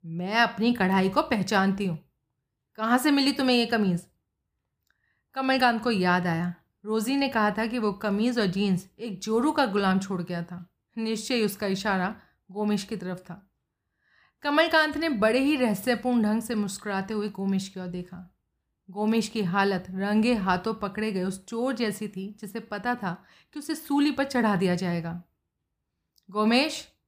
मैं अपनी कढ़ाई को पहचानती हूँ कहाँ से मिली तुम्हें ये कमीज कमल कांत को याद आया रोजी ने कहा था कि वो कमीज और जीन्स एक जोरू का गुलाम छोड़ गया था निश्चय उसका इशारा गोमेश की तरफ था कमलकांत ने बड़े ही रहस्यपूर्ण ढंग से मुस्कुराते हुए गोमेश की ओर देखा गोमेश की हालत रंगे हाथों पकड़े गए उस चोर जैसी थी जिसे पता था कि उसे सूली पर चढ़ा दिया जाएगा गोमेश